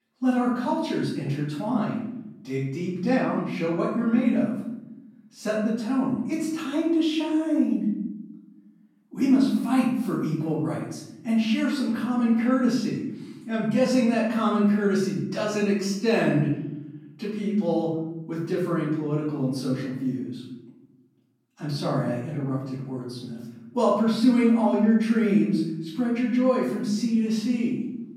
Let our cultures intertwine. Dig deep down, show what you're made of. Set the tone. It's time to shine. We must fight for equal rights and share some common courtesy. And I'm guessing that common courtesy doesn't extend to people with differing political and social views. I'm sorry, I interrupted Wordsmith. While pursuing all your dreams, spread your joy from sea to sea.